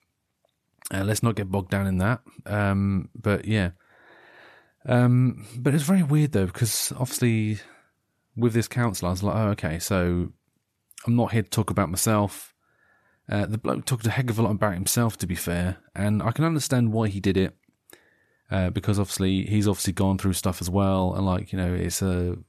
uh, let's not get bogged down in that. Um, but yeah. Um, but it's very weird though, because obviously with this counselor, I was like, oh, okay, so I'm not here to talk about myself. Uh, the bloke talked a heck of a lot about himself, to be fair. And I can understand why he did it. Uh, because obviously, he's obviously gone through stuff as well. And, like, you know, it's a,